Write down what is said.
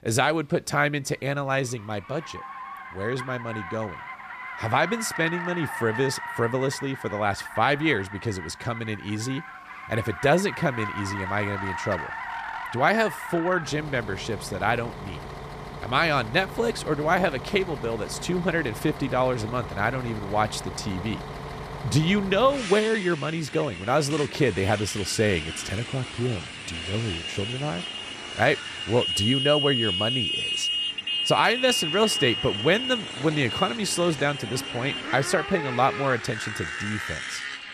as I would put time into analyzing my budget. Where is my money going? Have I been spending money frivolously for the last five years because it was coming in easy? And if it doesn't come in easy, am I going to be in trouble? Do I have four gym memberships that I don't need? Am I on Netflix or do I have a cable bill that's $250 a month and I don't even watch the TV? Do you know where your money's going? When I was a little kid, they had this little saying it's 10 o'clock PM. Do you know where your children are? Right? Well, do you know where your money is? So I invest in real estate, but when the when the economy slows down to this point, I start paying a lot more attention to defense.